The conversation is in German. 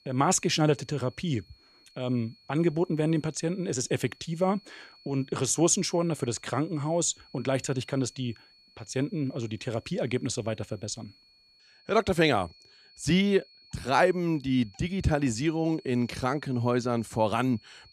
maßgeschneiderte Therapie angeboten werden den Patienten. Es ist effektiver und ressourcenschonender für das Krankenhaus und gleichzeitig kann das die Patienten, also die Therapieergebnisse weiter verbessern. Herr Dr. Fenger, Sie treiben die Digitalisierung in Krankenhäusern voran,